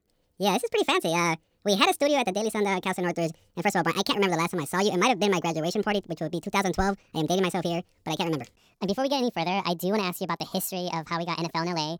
Yeah, this is pretty fancy. Uh, we had a studio at the Daily Sunday, at Cal State Northridge. And first of all, Brian, I can't remember the last time I saw you. It might have been my graduation party, which would be 2012. I am dating myself here, but I can't remember. And before we get any further, I do want to ask you about the history of how we got NFL in LA.